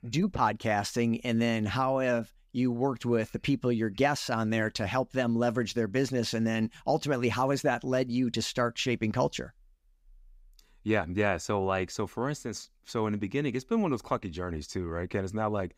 do podcasting? and then how have you worked with the people, your guests on there to help them leverage their business? and then ultimately, how has that led you to start shaping culture? Yeah, yeah, so like so for instance, so in the beginning, it's been one of those clucky journeys, too, right? And it's not like